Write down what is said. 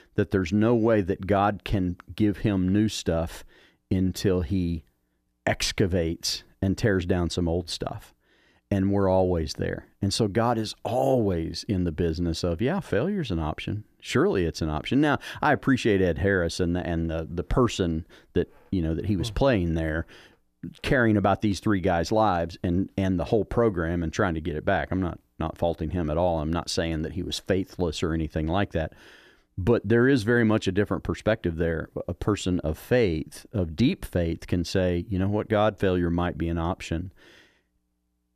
that there's no way that God can give him new stuff until he excavates and tears down some old stuff and we're always there and so God is always in the business of yeah failure's an option surely it's an option now I appreciate Ed Harris and the and the, the person that you know that he was playing there caring about these three guys lives and and the whole program and trying to get it back. I'm not not faulting him at all. I'm not saying that he was faithless or anything like that. But there is very much a different perspective there. A person of faith, of deep faith can say, you know what? God failure might be an option.